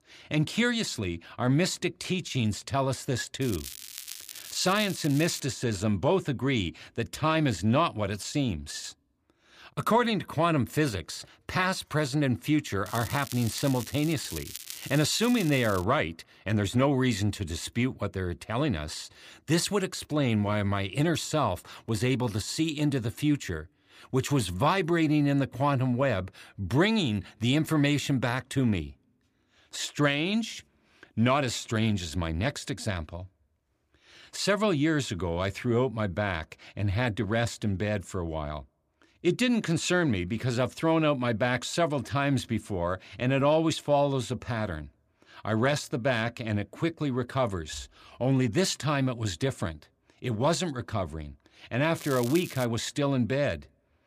And curiously, our mystic teachings tell us this too. Science and mysticism both agree that time is not what it seems. According to quantum physics, past, present, and future are happening simultaneously. And assuming they are right, and there's no reason to dispute what they're telling us, this would explain why my inner self was able to see into the future, which was vibrating in the quantum web, bringing the information back to me. Strange? Not as strange as my next example. Several years ago, I threw out my back and had to rest in bed for a while it didn't concern me because i've thrown out my back several times before and it always follows a pattern i rest the back and it quickly recovers only this time it was different it wasn't recovering and after a week i was still in bed